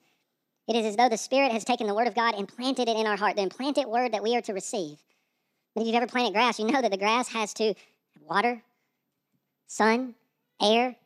it is as though the Spirit has taken the Word of God and planted it in our heart, the implanted Word that we are to receive. But if you've ever planted grass, you know that the grass has to have water sun air